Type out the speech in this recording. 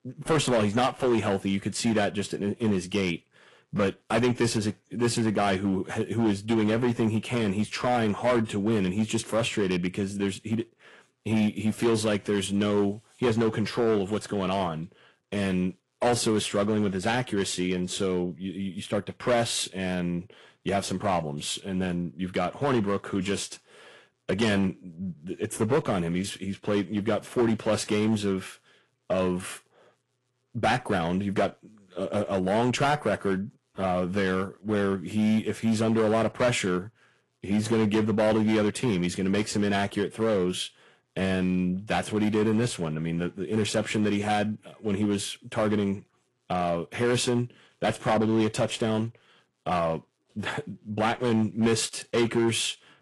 first of all he's not fully healthy you could see that just in, in his gait but i think this is a this is a guy who who is doing everything he can he's trying hard to win and he's just frustrated because there's he he, he feels like there's no he has no control of what's going on and also is struggling with his accuracy and so you, you start to press and you have some problems and then you've got Hornybrook, who just again it's the book on him he's he's played you've got 40 plus games of of background you've got a, a long track record uh there where he if he's under a lot of pressure he's going to give the ball to the other team he's going to make some inaccurate throws and that's what he did in this one i mean the, the interception that he had when he was targeting uh harrison that's probably a touchdown uh Blackman missed Acres